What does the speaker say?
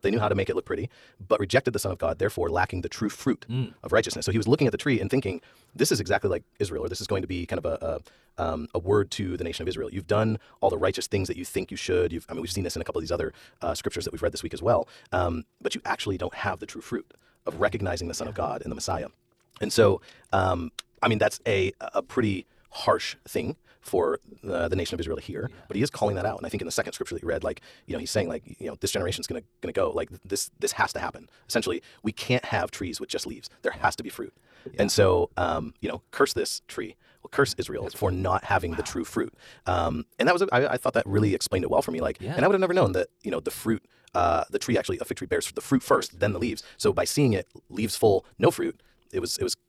They knew how to make it look pretty, but rejected the Son of God, therefore lacking the true fruit mm. of righteousness. So he was looking at the tree and thinking, this is exactly like Israel, or this is going to be kind of a. a um, a word to the nation of Israel: You've done all the righteous things that you think you should. You've—I mean, we've seen this in a couple of these other uh, scriptures that we've read this week as well. Um, but you actually don't have the true fruit of recognizing the Son yeah. of God and the Messiah. And so, um, I mean, that's a a pretty harsh thing for the, the nation of Israel to hear, yeah. but he is calling that out. And I think in the second scripture that you read, like, you know, he's saying like, you know, this generation's gonna gonna go, like, th- this, this has to happen. Essentially, we can't have trees with just leaves. There yeah. has to be fruit. Yeah. And so, um, you know, curse this tree. Well, curse yeah. Israel, Israel for not having wow. the true fruit. Um, and that was, a, I, I thought that really explained it well for me, like, yeah. and I would have never known that you know the fruit, uh, the tree actually a fig tree bears the fruit first, yes. then the leaves. So by seeing it leaves full, no fruit, it was it was